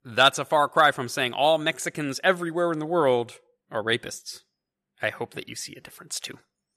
that's a far cry from saying all Mexicans everywhere in the world are rapists. I hope that you see a difference too